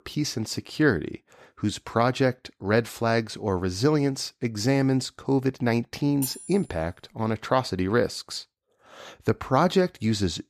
Peace and Security, whose project, Red Flags or Resilience, examines COVID-19's impact on atrocity risks. The project uses